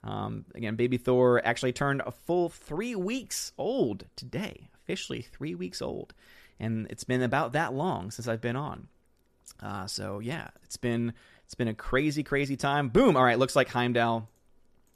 Um, Again, Baby Thor actually turned a full three weeks old today, officially three weeks old. And it's been about that long since I've been on. Uh, so yeah, it's been it's been a crazy crazy time. Boom! All right, looks like Heimdall